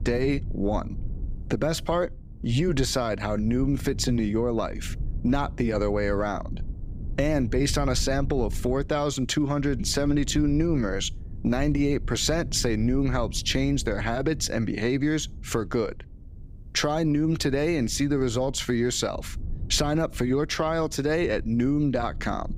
day one. The best part you decide how Noom fits into your life, not the other way around. And based on a sample of 4,272 Noomers, 98% say Noom helps change their habits and behaviors for good. Try Noom today and see the results for yourself. Sign up for your trial today at Noom.com.